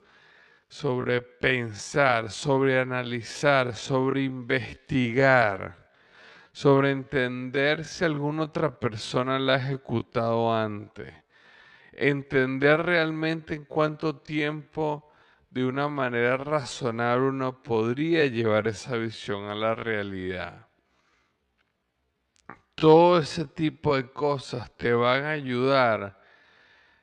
sobre pensar, sobre analizar, sobre investigar, sobre entender si alguna otra persona la ha ejecutado antes. Entender realmente en cuánto tiempo, de una manera razonable, uno podría llevar esa visión a la realidad. Todo ese tipo de cosas te van a ayudar